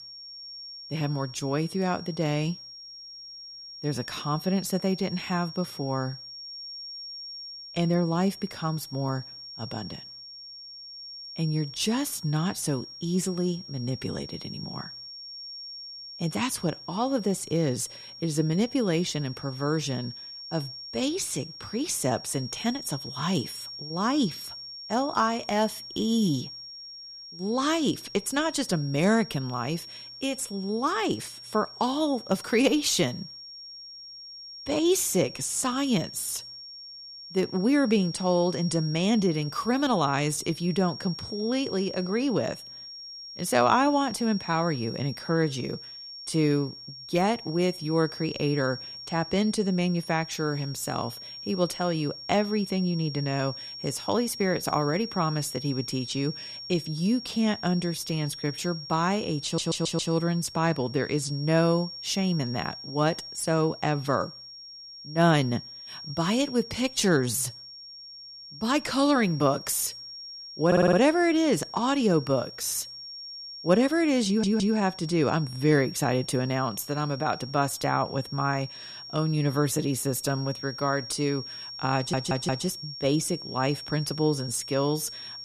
They have more joy throughout the day. There's a confidence that they didn't have before. And their life becomes more abundant and you're just not so easily manipulated anymore and that's what all of this is it is a manipulation and perversion of basic precepts and tenets of life life l i f e life it's not just american life it's life for all of creation basic science that we're being told and demanded and criminalized if you don't completely agree with. And so I want to empower you and encourage you to get with your creator, tap into the manufacturer himself. He will tell you everything you need to know. His Holy Spirit's already promised that he would teach you. If you can't understand scripture, buy a children's Bible. There is no shame in that whatsoever. None. Buy it with pictures. Buy coloring books, whatever it is. Audiobooks, whatever it is. You have to do. I'm very excited to announce that I'm about to bust out with my own university system with regard to uh, just basic life principles and skills,